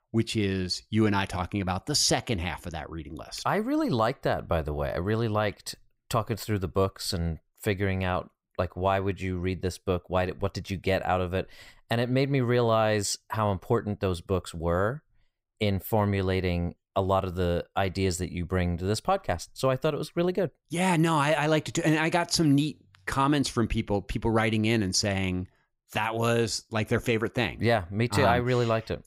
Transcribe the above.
Which is you and I talking about the second half of that reading list. I really liked that, by the way. I really liked talking through the books and figuring out, like, why would you read this book? why did, What did you get out of it? And it made me realize how important those books were in formulating a lot of the ideas that you bring to this podcast. So I thought it was really good. Yeah, no, I, I liked it too. And I got some neat comments from people, people writing in and saying, that was like their favorite thing yeah me too um, i really liked it